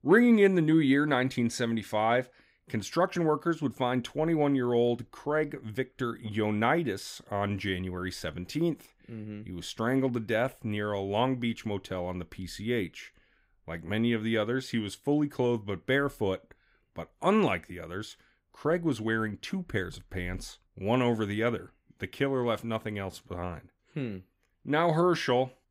Ringing in the new year, 1975, construction workers would find 21 year old Craig Victor Yonitis on January 17th. Mm-hmm. He was strangled to death near a Long Beach motel on the PCH. Like many of the others, he was fully clothed but barefoot. But unlike the others, Craig was wearing two pairs of pants, one over the other. The killer left nothing else behind. Hmm. Now Herschel,